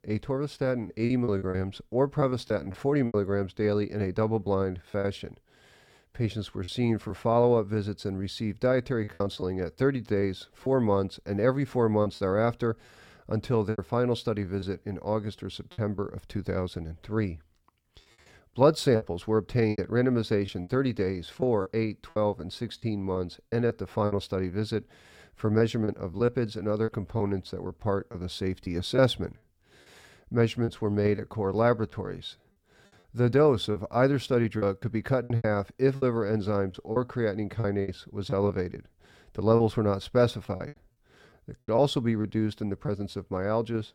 atorvastatin 80 mg or prevastatin 40 mg daily in a double blind fashion. Patients were seen for follow up visits and received dietary counseling at 30 days, 4 months, and every 4 months thereafter until their final study visit in August or September of 2003. Blood samples were obtained at randomization 30 days, 4, 8, 12, and 16 months, and at the final study visit for measurement of lipids and other components that were part of the safety assessment. Measurements were made at core laboratories. The dose of either study drug could be cut in half if liver enzymes or creatinine kinase was elevated. The levels were not specified. It could also be reduced in the presence of myalgias.